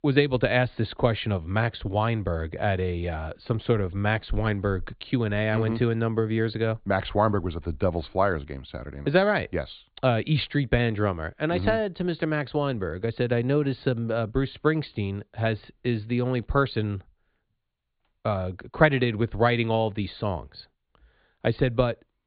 was able to ask this question of Max Weinberg at a uh, some sort of Max Weinberg Q&A I mm-hmm. went to a number of years ago. Max Weinberg was at the Devils Flyers game Saturday. Night. Is that right? Yes. Uh, East Street Band drummer. And I mm-hmm. said to Mr. Max Weinberg, I said I noticed um, uh, Bruce Springsteen has is the only person uh, credited with writing all of these songs. I said, but